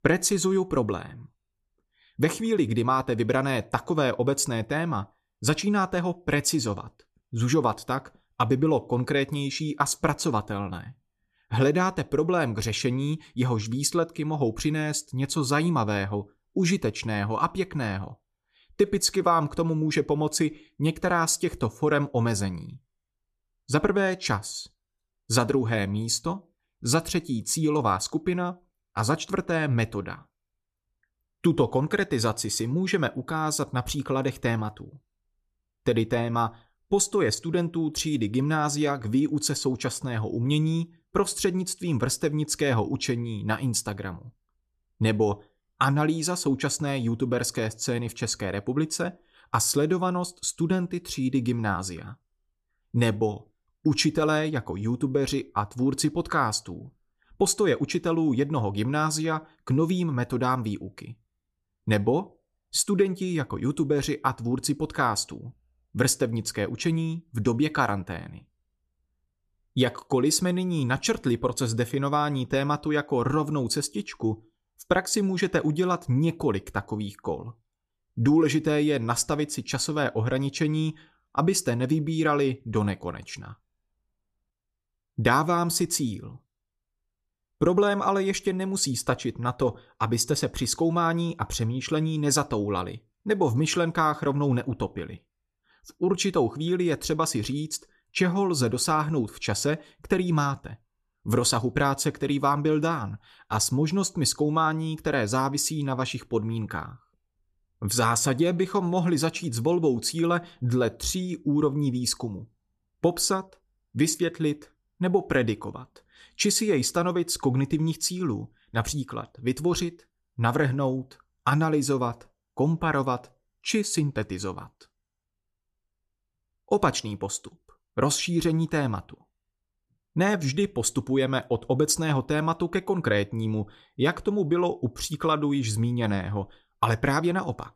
Precizuju problém. Ve chvíli, kdy máte vybrané takové obecné téma, začínáte ho precizovat, zužovat tak, aby bylo konkrétnější a zpracovatelné. Hledáte problém k řešení, jehož výsledky mohou přinést něco zajímavého, užitečného a pěkného typicky vám k tomu může pomoci některá z těchto forem omezení. Za prvé čas, za druhé místo, za třetí cílová skupina a za čtvrté metoda. Tuto konkretizaci si můžeme ukázat na příkladech tématů. Tedy téma postoje studentů třídy gymnázia k výuce současného umění prostřednictvím vrstevnického učení na Instagramu. Nebo analýza současné youtuberské scény v České republice a sledovanost studenty třídy gymnázia. Nebo učitelé jako youtubeři a tvůrci podcastů. Postoje učitelů jednoho gymnázia k novým metodám výuky. Nebo studenti jako youtubeři a tvůrci podcastů. Vrstevnické učení v době karantény. Jakkoliv jsme nyní načrtli proces definování tématu jako rovnou cestičku, V praxi můžete udělat několik takových kol. Důležité je nastavit si časové ohraničení, abyste nevybírali do nekonečna. Dávám si cíl. Problém ale ještě nemusí stačit na to, abyste se při zkoumání a přemýšlení nezatoulali, nebo v myšlenkách rovnou neutopili. V určitou chvíli je třeba si říct, čeho lze dosáhnout v čase, který máte. V rozsahu práce, který vám byl dán, a s možnostmi zkoumání, které závisí na vašich podmínkách. V zásadě bychom mohli začít s volbou cíle dle tří úrovní výzkumu: popsat, vysvětlit nebo predikovat, či si jej stanovit z kognitivních cílů, například vytvořit, navrhnout, analyzovat, komparovat či syntetizovat. Opačný postup: rozšíření tématu. Ne vždy postupujeme od obecného tématu ke konkrétnímu, jak tomu bylo u příkladu již zmíněného, ale právě